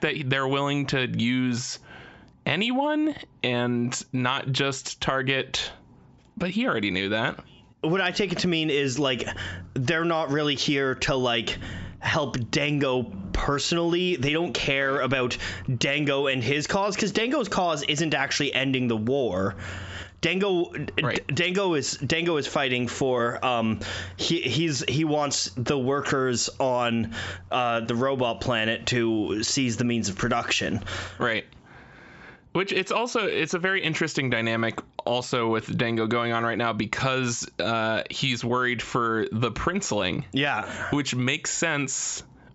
that they're willing to use anyone and not just Target but he already knew that what I take it to mean is like they're not really here to like help dango personally they don't care about dango and his cause because dango's cause isn't actually ending the war Dango right. dango is dango is fighting for um he, he's he wants the workers on uh, the robot planet to seize the means of production right which it's also it's a very interesting dynamic also with dango going on right now because uh he's worried for the princeling yeah which makes sense